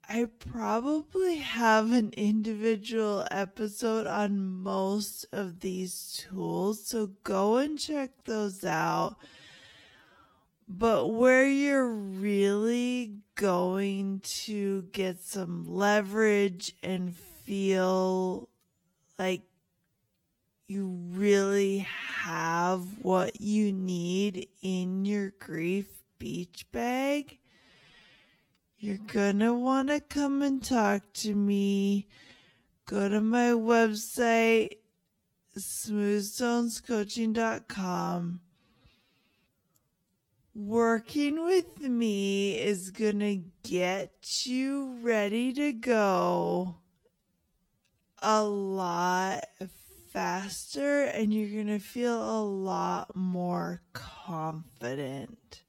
I probably have an individual episode on most of these tools. So go and check those out. But where you're really going to get some leverage and feel like you really have what you need in your grief beach bag, you're going to want to come and talk to me. Go to my website, smoothstonescoaching.com. Working with me is going to get you ready to go a lot faster and you're going to feel a lot more confident.